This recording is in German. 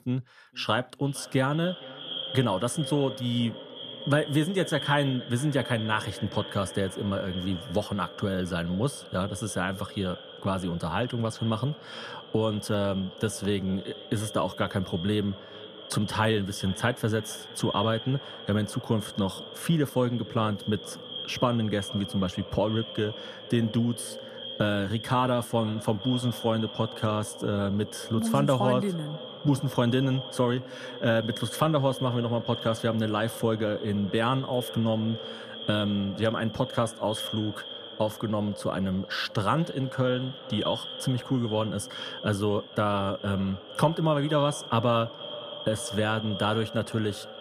schreibt uns gerne. Genau, das sind so die. Weil wir sind jetzt ja kein, wir sind ja kein Nachrichtenpodcast, der jetzt immer irgendwie wochenaktuell sein muss. Ja, das ist ja einfach hier quasi Unterhaltung, was wir machen. Und ähm, deswegen ist es da auch gar kein Problem, zum Teil ein bisschen zeitversetzt zu arbeiten. Wir haben in Zukunft noch viele Folgen geplant mit spannenden Gästen, wie zum Beispiel Paul Ripke, den Dudes, äh, Ricarda von, vom Busenfreunde-Podcast, äh, mit Lutz van der Freundinnen. Bußenfreundinnen, sorry, äh, mit Lust van machen wir nochmal einen Podcast. Wir haben eine Live-Folge in Bern aufgenommen. Ähm, wir haben einen Podcast-Ausflug aufgenommen zu einem Strand in Köln, die auch ziemlich cool geworden ist. Also, da ähm, kommt immer wieder was, aber es werden dadurch natürlich